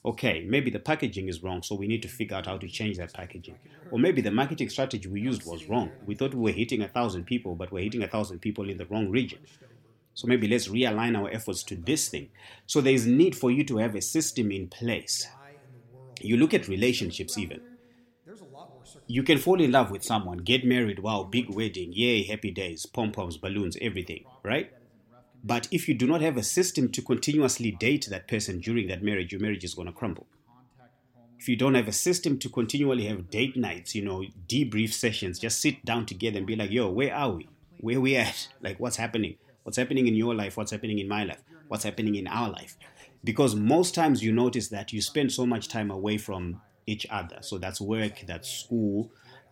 okay maybe the packaging is wrong so we need to figure out how to change that packaging or maybe the marketing strategy we used was wrong we thought we were hitting a thousand people but we're hitting a thousand people in the wrong region so maybe let's realign our efforts to this thing. So there's need for you to have a system in place. You look at relationships even. You can fall in love with someone, get married, wow, big wedding, yay, happy days, pom-poms, balloons, everything, right? But if you do not have a system to continuously date that person during that marriage, your marriage is going to crumble. If you don't have a system to continually have date nights, you know, debrief sessions, just sit down together and be like, yo, where are we? Where are we at? Like, what's happening? What's happening in your life? What's happening in my life? What's happening in our life? Because most times you notice that you spend so much time away from each other. So that's work, that's school,